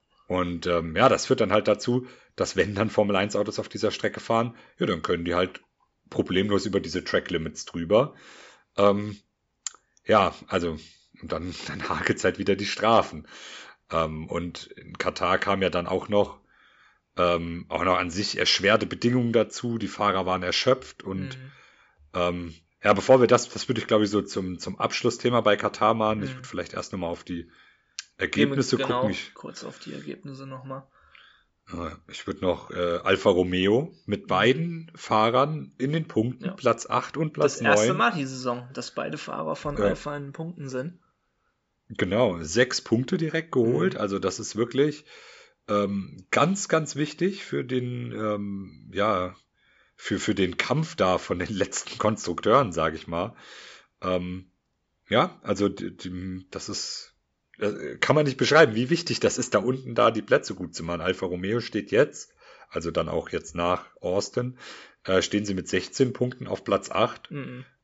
Und ähm, ja, das führt dann halt dazu, dass wenn dann Formel 1 Autos auf dieser Strecke fahren, ja dann können die halt problemlos über diese Track Limits drüber. Ähm, ja, also, und dann dann es halt wieder die Strafen. Ähm, und in Katar kam ja dann auch noch ähm, auch noch an sich erschwerte Bedingungen dazu, die Fahrer waren erschöpft und mhm. ähm, ja, bevor wir das, das würde ich glaube ich so zum, zum Abschlussthema bei Katar machen mhm. ich würde vielleicht erst nochmal auf die Ergebnisse genau, gucken, ich, kurz auf die Ergebnisse noch mal. Äh, ich würde noch äh, Alfa Romeo mit mhm. beiden Fahrern in den Punkten ja. Platz 8 und Platz 9 das erste Mal 9. die Saison, dass beide Fahrer von äh, Alfa in Punkten sind Genau, sechs Punkte direkt geholt. Also das ist wirklich ähm, ganz, ganz wichtig für den, ähm, ja, für, für den Kampf da von den letzten Konstrukteuren, sage ich mal. Ähm, ja, also die, die, das ist, das kann man nicht beschreiben, wie wichtig das ist, da unten da die Plätze gut zu machen. Alfa Romeo steht jetzt, also dann auch jetzt nach Austin, äh, stehen sie mit 16 Punkten auf Platz 8.